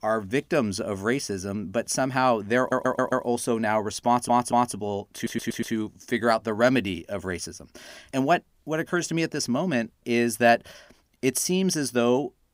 are victims of racism, but somehow they're also now responsible to figure out the remedy of racism. And what what occurs to me at this moment is that it seems as though